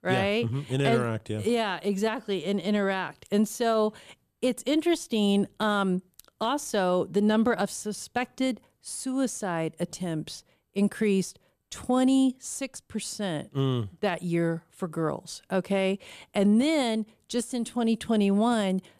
right? Yeah, mm-hmm. And interact, and, yeah. Yeah, exactly. And interact. And so it's interesting. Um Also, the number of suspected suicide attempts increased 26% mm. that year for girls, okay? And then just in 2021,